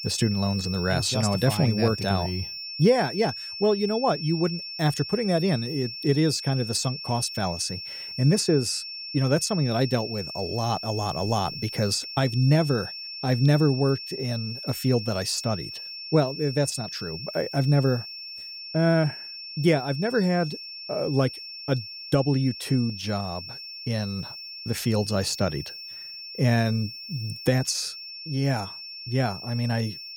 the student loans and the rest. You know, it definitely worked degree. out. Yeah, yeah. Well, you know what? You wouldn't. After putting that in, it it is kind of the sunk cost fallacy. And this is, you know, that's something that I dealt with a lot, a lot, a lot because I've never, I've never worked in a field that I studied. Well, that's not true. I, I've never, uh, yeah, I've never had uh, like a W two job in the fields I studied, and that's yeah, yeah. I mean, I